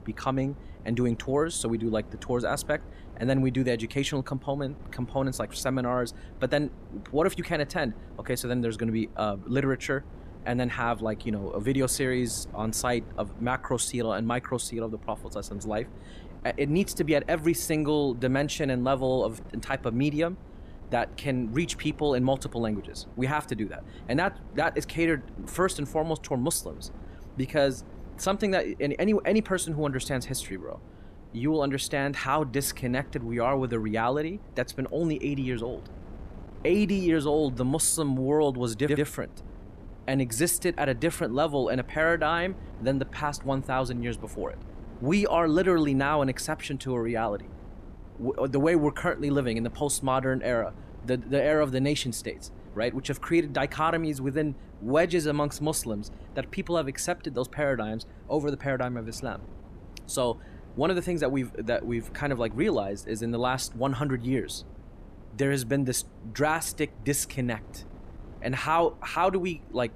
be coming and doing tours so we do like the tours aspect and then we do the educational component components like seminars but then what if you can't attend okay so then there's going to be uh, literature and then have like you know a video series on site of macro seal and micro seal of the prophet's life it needs to be at every single dimension and level of and type of medium that can reach people in multiple languages we have to do that and that that is catered first and foremost toward muslims because something that any, any person who understands history, bro, you will understand how disconnected we are with a reality that's been only 80 years old. 80 years old, the Muslim world was different and existed at a different level in a paradigm than the past 1,000 years before it. We are literally now an exception to a reality. The way we're currently living in the postmodern era, the, the era of the nation states right which have created dichotomies within wedges amongst muslims that people have accepted those paradigms over the paradigm of islam so one of the things that we've that we've kind of like realized is in the last 100 years there has been this drastic disconnect and how how do we